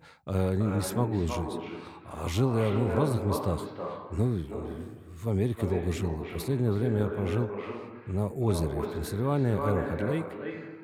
э, не смогу жить. А жил я ну, в разных местах, ну, в Америке долго жил. В последнее время я прожил на озере в Пенсильвании, Arrowhead э,